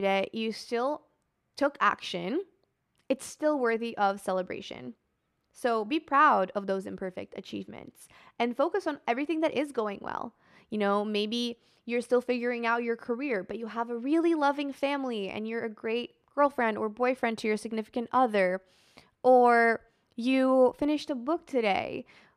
it, you still took action. It's still worthy of celebration. So be proud of those imperfect achievements and focus on everything that is going well. You know, maybe you're still figuring out your career, but you have a really loving family and you're a great girlfriend or boyfriend to your significant other, or you finished a book today,